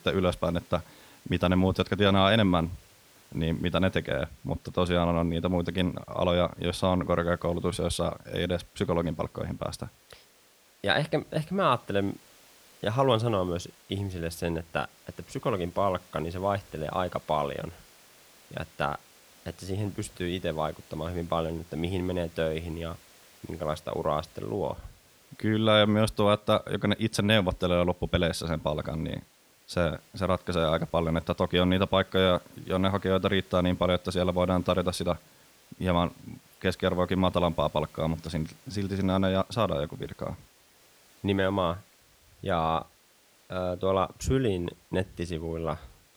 ylöspäin, että mitä ne muut, jotka tienaa enemmän niin mitä ne tekee. Mutta tosiaan on niitä muitakin aloja, joissa on korkeakoulutus, joissa ei edes psykologin palkkoihin päästä. Ja ehkä, ehkä mä ajattelen, ja haluan sanoa myös ihmisille sen, että, että, psykologin palkka niin se vaihtelee aika paljon. Ja että, että siihen pystyy itse vaikuttamaan hyvin paljon, että mihin menee töihin ja minkälaista uraa sitten luo. Kyllä, ja myös tuo, että jokainen itse neuvottelee loppupeleissä sen palkan, niin se, se ratkaisee aika paljon, että toki on niitä paikkoja, jonne hakijoita riittää niin paljon, että siellä voidaan tarjota sitä hieman keskiarvoakin matalampaa palkkaa, mutta silti sinne aina saadaan joku virkaa. Nimenomaan. Ja tuolla PSYLin nettisivuilla,